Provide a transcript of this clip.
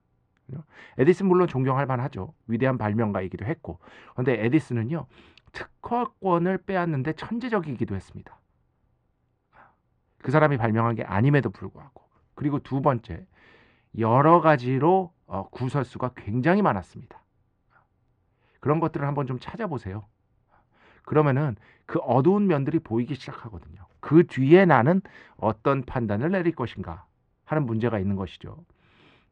에디슨 물론 존경할 만하죠. 위대한 발명가이기도 했고. 그런데 에디슨은요, 특허권을 빼앗는데 천재적이기도 했습니다. 그 사람이 발명한 게 아님에도 불구하고. 그리고 두 번째, 여러 가지로 구설수가 굉장히 많았습니다. 그런 것들을 한번 좀 찾아보세요. 그러면은 그 어두운 면들이 보이기 시작하거든요. 그 뒤에 나는 어떤 판단을 내릴 것인가 하는 문제가 있는 것이죠.